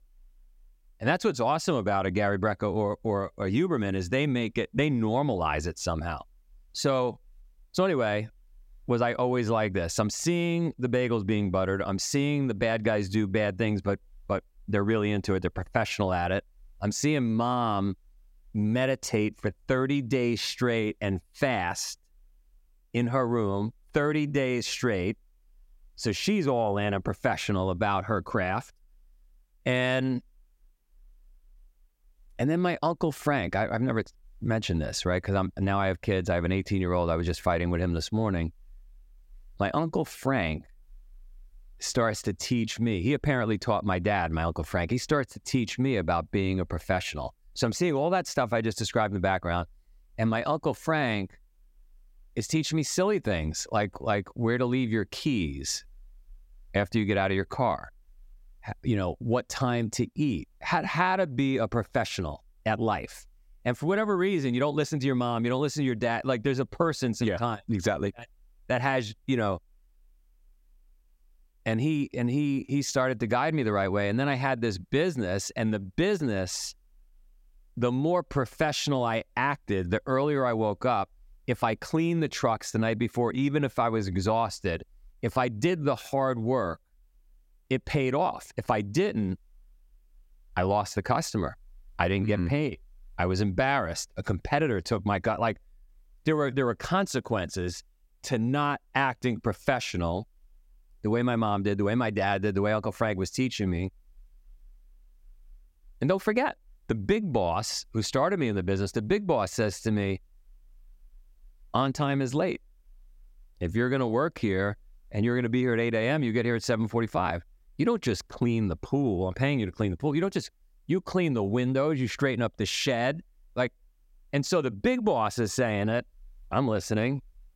And that's what's awesome about a Gary brecker or or a Huberman is they make it, they normalize it somehow. So so anyway was i always like this i'm seeing the bagels being buttered i'm seeing the bad guys do bad things but but they're really into it they're professional at it i'm seeing mom meditate for 30 days straight and fast in her room 30 days straight so she's all in a professional about her craft and and then my uncle frank I, i've never mentioned this right because i'm now i have kids i have an 18 year old i was just fighting with him this morning my Uncle Frank starts to teach me. He apparently taught my dad, my Uncle Frank. He starts to teach me about being a professional. So I'm seeing all that stuff I just described in the background. And my Uncle Frank is teaching me silly things like like where to leave your keys after you get out of your car. You know, what time to eat, how how to be a professional at life. And for whatever reason, you don't listen to your mom, you don't listen to your dad. Like there's a person sometimes. Yeah, exactly. That, that has, you know. And he and he he started to guide me the right way. And then I had this business. And the business, the more professional I acted, the earlier I woke up. If I cleaned the trucks the night before, even if I was exhausted, if I did the hard work, it paid off. If I didn't, I lost the customer. I didn't mm-hmm. get paid. I was embarrassed. A competitor took my gut. Like there were there were consequences to not acting professional the way my mom did the way my dad did the way uncle frank was teaching me and don't forget the big boss who started me in the business the big boss says to me on time is late if you're going to work here and you're going to be here at 8 a.m. you get here at 7.45 you don't just clean the pool i'm paying you to clean the pool you don't just you clean the windows you straighten up the shed like and so the big boss is saying it i'm listening